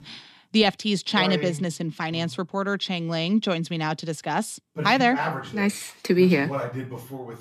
The FT's China business and finance reporter Chang Ling joins me now to discuss. Hi there. Nice to be here.